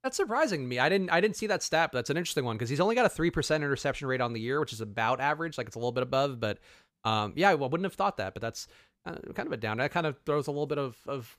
That's surprising to me. I didn't I didn't see that stat. But that's an interesting one because he's only got a 3% interception rate on the year, which is about average, like it's a little bit above. But um, yeah, I wouldn't have thought that, but that's uh, kind of a downer. That kind of throws a little bit of, of